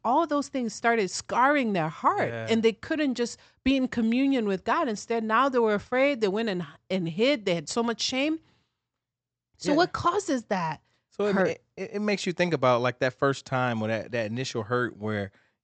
all those things started scarring their heart, yeah. and they couldn't just be in communion with God. Instead, now they were afraid. They went and, and hid. They had so much shame. So yeah. what causes that? So it, it, it makes you think about like that first time or that, that initial hurt where